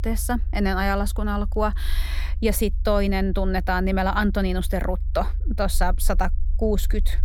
ennen ajalaskun alkua. Ja sitten toinen tunnetaan nimellä Antoninusten rutto tuossa